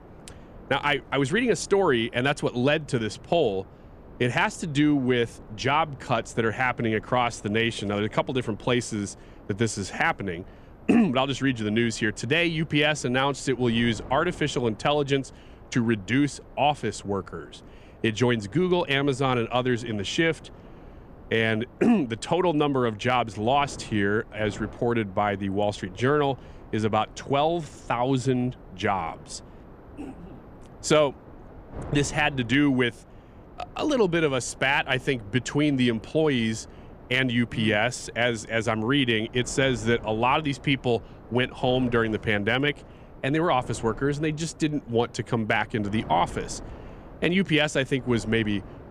Now, I, I was reading a story, and that's what led to this poll. It has to do with job cuts that are happening across the nation. Now, there are a couple different places that this is happening. But I'll just read you the news here. Today, UPS announced it will use artificial intelligence to reduce office workers. It joins Google, Amazon, and others in the shift. And the total number of jobs lost here, as reported by the Wall Street Journal, is about 12,000 jobs. So this had to do with a little bit of a spat, I think, between the employees. And UPS, mm-hmm. as, as I'm reading, it says that a lot of these people went home during the pandemic and they were office workers and they just didn't want to come back into the office. And UPS, I think, was maybe